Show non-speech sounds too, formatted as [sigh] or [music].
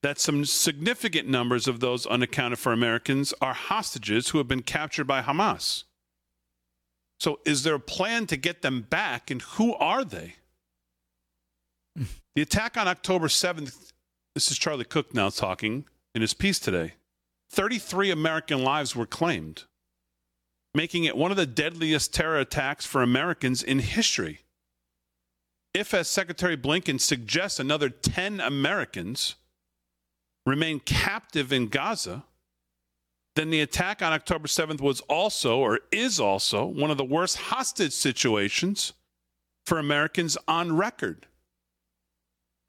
That some significant numbers of those unaccounted for Americans are hostages who have been captured by Hamas. So, is there a plan to get them back, and who are they? [laughs] the attack on October seventh. This is Charlie Cook now talking in his piece today. 33 American lives were claimed, making it one of the deadliest terror attacks for Americans in history. If, as Secretary Blinken suggests, another 10 Americans remain captive in Gaza, then the attack on October 7th was also, or is also, one of the worst hostage situations for Americans on record.